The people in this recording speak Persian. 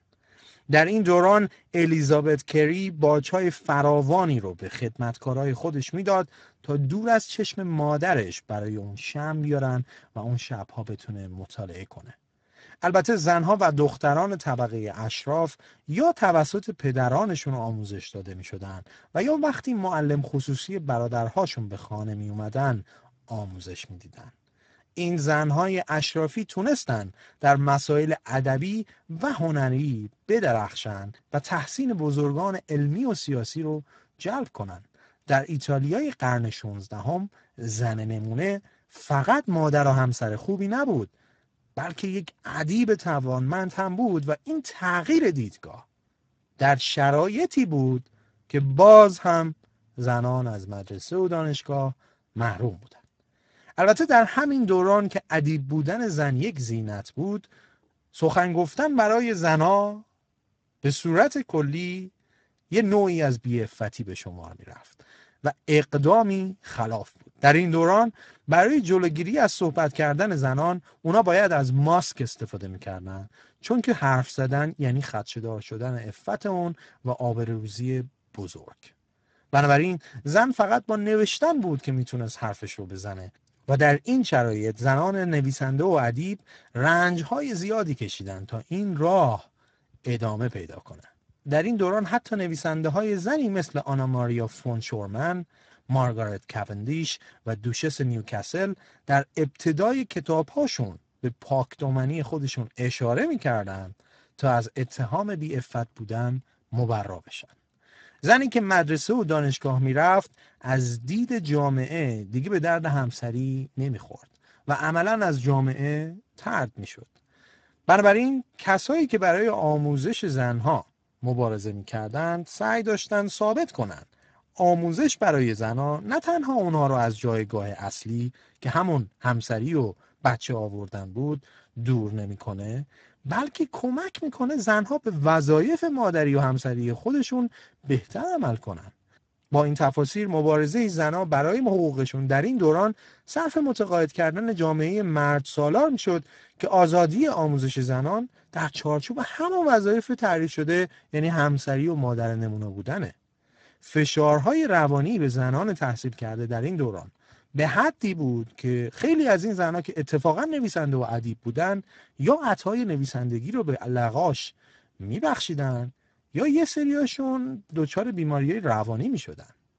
در این دوران الیزابت کری با چای فراوانی رو به خدمتکارهای خودش میداد تا دور از چشم مادرش برای اون شم بیارن و اون شبها بتونه مطالعه کنه. البته زنها و دختران طبقه اشراف یا توسط پدرانشون آموزش داده می شدن و یا وقتی معلم خصوصی برادرهاشون به خانه می اومدن آموزش میدیدند. این زنهای اشرافی تونستن در مسائل ادبی و هنری بدرخشند و تحسین بزرگان علمی و سیاسی رو جلب کنند. در ایتالیای قرن 16 هم زن نمونه فقط مادر و همسر خوبی نبود بلکه یک عدیب توانمند هم بود و این تغییر دیدگاه در شرایطی بود که باز هم زنان از مدرسه و دانشگاه محروم بودن البته در همین دوران که ادیب بودن زن یک زینت بود سخن گفتن برای زنا به صورت کلی یه نوعی از بیفتی به شمار می رفت و اقدامی خلاف بود در این دوران برای جلوگیری از صحبت کردن زنان اونا باید از ماسک استفاده می کردن چون که حرف زدن یعنی خدشدار شدن افت اون و آبر روزی بزرگ بنابراین زن فقط با نوشتن بود که میتونست حرفش رو بزنه و در این شرایط زنان نویسنده و ادیب رنجهای زیادی کشیدن تا این راه ادامه پیدا کنه. در این دوران حتی نویسنده های زنی مثل آنا ماریا فون شورمن، مارگارت کفندیش و دوشس نیوکسل در ابتدای کتاب هاشون به پاکتومنی خودشون اشاره می کردن تا از اتهام بی افت بودن مبرا بشن. زنی که مدرسه و دانشگاه میرفت از دید جامعه دیگه به درد همسری نمیخورد و عملا از جامعه ترد میشد بنابراین کسایی که برای آموزش زنها مبارزه میکردند سعی داشتند ثابت کنند آموزش برای زنها نه تنها آنها رو از جایگاه اصلی که همون همسری و بچه آوردن بود دور نمیکنه بلکه کمک میکنه زنها به وظایف مادری و همسری خودشون بهتر عمل کنن با این تفاسیر مبارزه زنها برای حقوقشون در این دوران صرف متقاعد کردن جامعه مرد سالار میشد که آزادی آموزش زنان در چارچوب همه وظایف تعریف شده یعنی همسری و مادر نمونه بودنه فشارهای روانی به زنان تحصیل کرده در این دوران به حدی بود که خیلی از این زنها که اتفاقا نویسنده و ادیب بودن یا عطای نویسندگی رو به لغاش میبخشیدن یا یه سریاشون دچار بیماری روانی میشدن